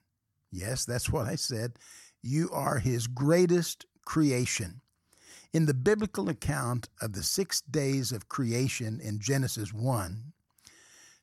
Yes, that's what I said. You are his greatest creation. In the biblical account of the six days of creation in Genesis 1,